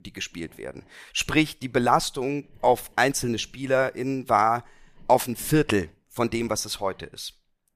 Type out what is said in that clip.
die gespielt werden. Sprich, die Belastung auf einzelne Spieler war auf ein Viertel von dem, was es heute ist.